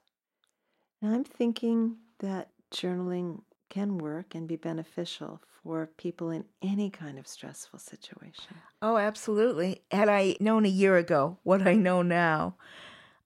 And I'm thinking that journaling. Can work and be beneficial for people in any kind of stressful situation. Oh, absolutely. Had I known a year ago what I know now,